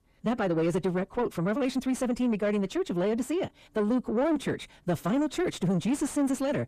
that by the way is a direct quote from revelation 3:17 regarding the church of laodicea the lukewarm church the final church to whom jesus sends his letter